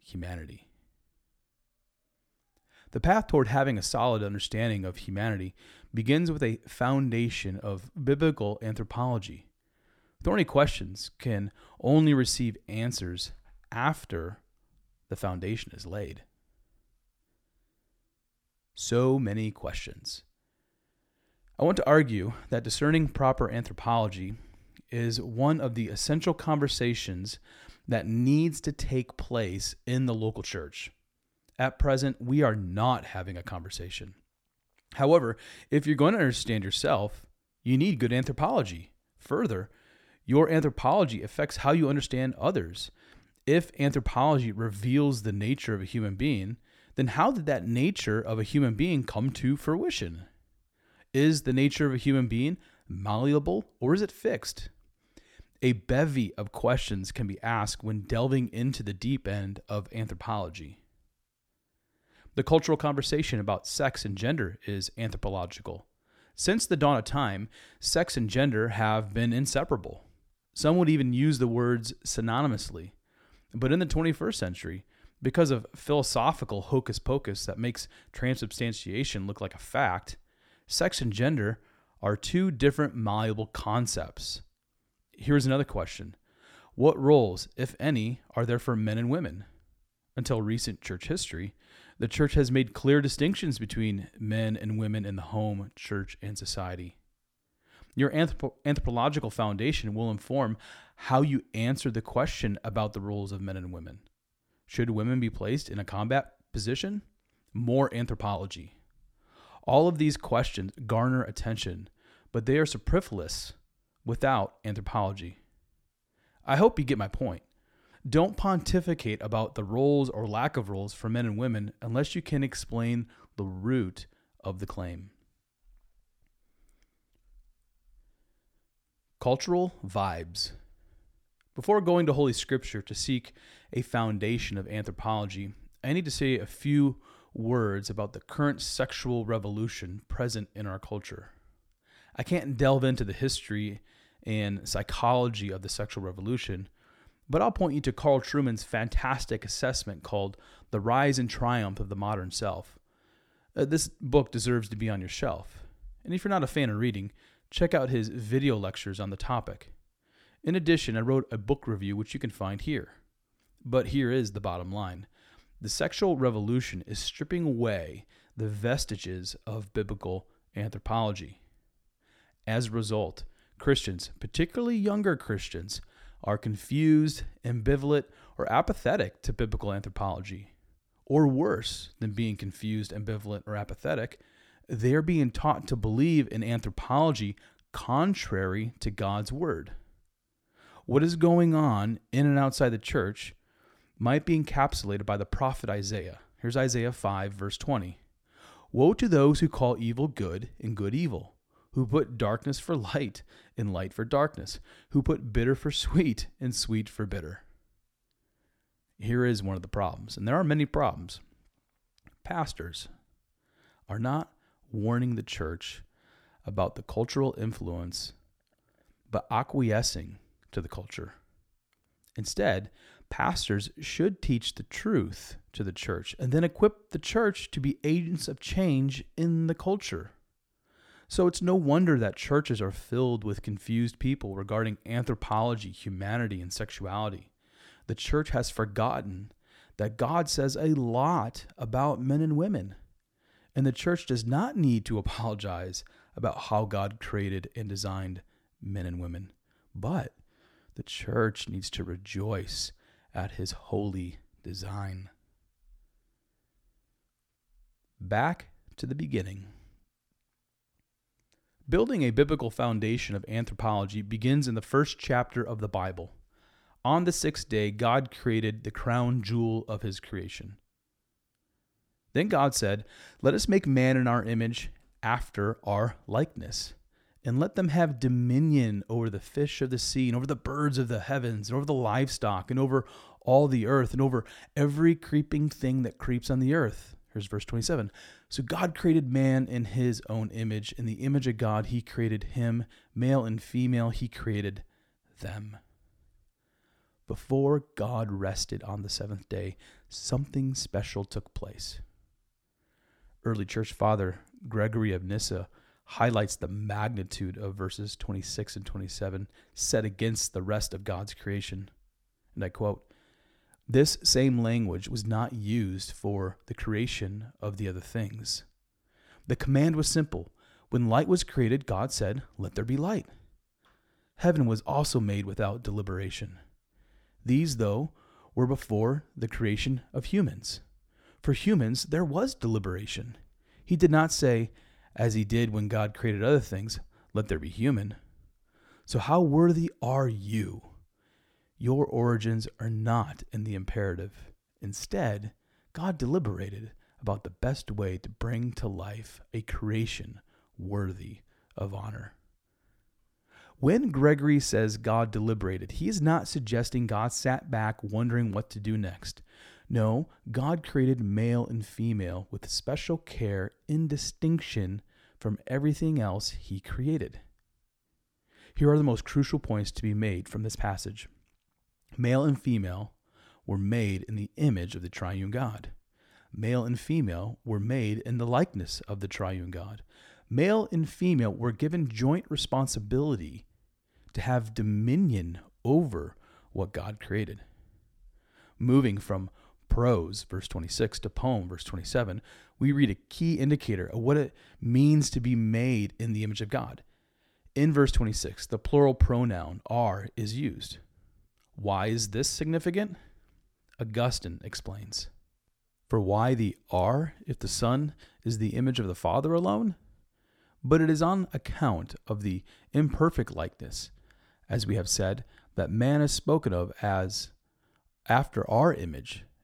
humanity. The path toward having a solid understanding of humanity begins with a foundation of biblical anthropology. Thorny questions can only receive answers after the foundation is laid. So many questions. I want to argue that discerning proper anthropology is one of the essential conversations that needs to take place in the local church. At present, we are not having a conversation. However, if you're going to understand yourself, you need good anthropology. Further, your anthropology affects how you understand others. If anthropology reveals the nature of a human being, then how did that nature of a human being come to fruition? Is the nature of a human being malleable or is it fixed? A bevy of questions can be asked when delving into the deep end of anthropology. The cultural conversation about sex and gender is anthropological. Since the dawn of time, sex and gender have been inseparable. Some would even use the words synonymously. But in the 21st century, because of philosophical hocus pocus that makes transubstantiation look like a fact, sex and gender are two different malleable concepts. Here is another question What roles, if any, are there for men and women? Until recent church history, the church has made clear distinctions between men and women in the home, church, and society. Your anthropo- anthropological foundation will inform how you answer the question about the roles of men and women. Should women be placed in a combat position? More anthropology. All of these questions garner attention, but they are superfluous without anthropology. I hope you get my point. Don't pontificate about the roles or lack of roles for men and women unless you can explain the root of the claim. Cultural Vibes. Before going to Holy Scripture to seek a foundation of anthropology, I need to say a few words about the current sexual revolution present in our culture. I can't delve into the history and psychology of the sexual revolution, but I'll point you to Carl Truman's fantastic assessment called The Rise and Triumph of the Modern Self. This book deserves to be on your shelf. And if you're not a fan of reading, Check out his video lectures on the topic. In addition, I wrote a book review which you can find here. But here is the bottom line the sexual revolution is stripping away the vestiges of biblical anthropology. As a result, Christians, particularly younger Christians, are confused, ambivalent, or apathetic to biblical anthropology. Or worse than being confused, ambivalent, or apathetic, they are being taught to believe in anthropology contrary to God's word. What is going on in and outside the church might be encapsulated by the prophet Isaiah. Here's Isaiah 5, verse 20 Woe to those who call evil good and good evil, who put darkness for light and light for darkness, who put bitter for sweet and sweet for bitter. Here is one of the problems, and there are many problems. Pastors are not. Warning the church about the cultural influence, but acquiescing to the culture. Instead, pastors should teach the truth to the church and then equip the church to be agents of change in the culture. So it's no wonder that churches are filled with confused people regarding anthropology, humanity, and sexuality. The church has forgotten that God says a lot about men and women. And the church does not need to apologize about how God created and designed men and women. But the church needs to rejoice at his holy design. Back to the beginning. Building a biblical foundation of anthropology begins in the first chapter of the Bible. On the sixth day, God created the crown jewel of his creation. Then God said, Let us make man in our image after our likeness, and let them have dominion over the fish of the sea, and over the birds of the heavens, and over the livestock, and over all the earth, and over every creeping thing that creeps on the earth. Here's verse 27. So God created man in his own image. In the image of God, he created him. Male and female, he created them. Before God rested on the seventh day, something special took place. Early church father Gregory of Nyssa highlights the magnitude of verses 26 and 27 set against the rest of God's creation. And I quote This same language was not used for the creation of the other things. The command was simple when light was created, God said, Let there be light. Heaven was also made without deliberation. These, though, were before the creation of humans. For humans, there was deliberation. He did not say, as he did when God created other things, let there be human. So, how worthy are you? Your origins are not in the imperative. Instead, God deliberated about the best way to bring to life a creation worthy of honor. When Gregory says God deliberated, he is not suggesting God sat back wondering what to do next. No, God created male and female with special care in distinction from everything else He created. Here are the most crucial points to be made from this passage Male and female were made in the image of the triune God. Male and female were made in the likeness of the triune God. Male and female were given joint responsibility. To have dominion over what God created. Moving from prose, verse 26 to poem, verse 27, we read a key indicator of what it means to be made in the image of God. In verse 26, the plural pronoun are is used. Why is this significant? Augustine explains For why the are if the Son is the image of the Father alone? But it is on account of the imperfect likeness as we have said that man is spoken of as after our image